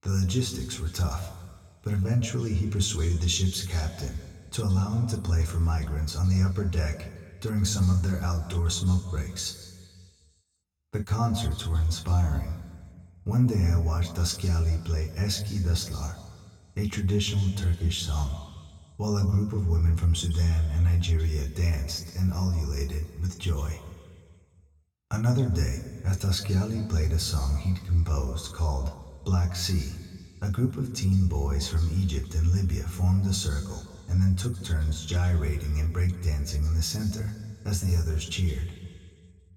The logistics were tough, but eventually he persuaded the ship's captain to allow him to play for migrants on the upper deck during some of their outdoor smoke breaks. The concerts were inspiring. One day I watched Taskiali play Eski Daslar, a traditional Turkish song, while a group of women from Sudan and Nigeria danced and ululated with joy. Another day, as Taskiali played a song he'd composed called Black Sea, a group of teen boys from Egypt and Libya formed a circle and then took turns gyrating and breakdancing in the center as the others cheered.